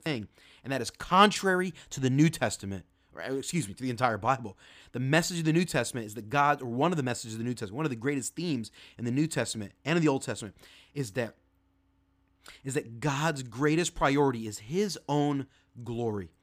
thing and that is contrary to the new testament or excuse me to the entire bible the message of the new testament is that god or one of the messages of the new testament one of the greatest themes in the new testament and in the old testament is that is that god's greatest priority is his own glory